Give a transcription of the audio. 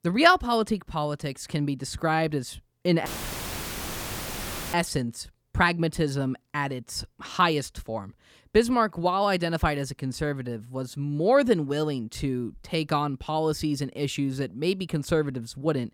The Realpolitik politics can be described as, in essence, pragmatism at its highest form. Bismarck, while identified as a conservative, was more than willing to take on policies and issues that maybe conservatives wouldn't